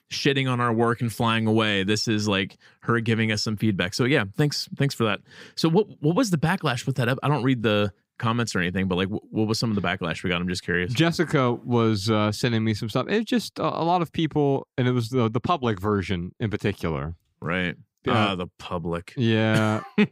shitting on our work and flying away. This is like her giving us some feedback. So yeah, thanks thanks for that. So what what was the backlash with that up? I don't read the comments or anything, but like what, what was some of the backlash we got? I'm just curious. Jessica was uh sending me some stuff. It's just a lot of people and it was the the public version in particular. Right. Uh, uh, the public. Yeah.